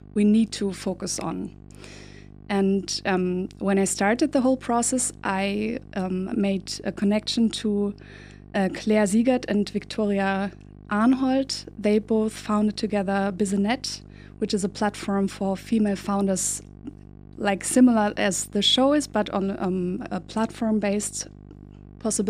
we need to focus on. And um, when I started the whole process, I um, made a connection to. Uh, claire siegert and victoria arnhold they both founded together bizinet which is a platform for female founders like similar as the show is but on um, a platform based